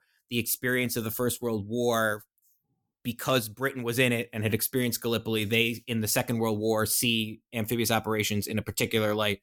the experience of the First World War. Because Britain was in it and had experienced Gallipoli, they in the Second World War see amphibious operations in a particular light,